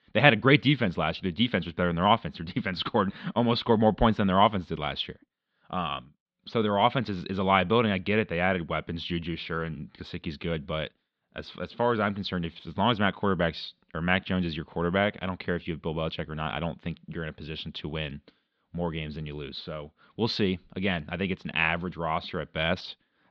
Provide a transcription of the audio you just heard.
they had a great defense last year. Their defense was better than their offense. Their defense scored almost scored more points than their offense did last year. Um, so their offense is, is a liability. I get it. They added weapons, Juju, sure, and Kosicki's good. But as, as far as I'm concerned, if, as long as Mac quarterbacks, or Mac Jones is your quarterback, I don't care if you have Bill Belichick or not. I don't think you're in a position to win more games than you lose. So we'll see. Again, I think it's an average roster at best.